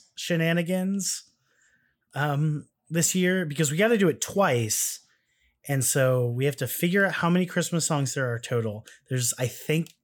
shenanigans um, this year because we got to do it twice, and so we have to figure out how many Christmas songs there are total. There's I think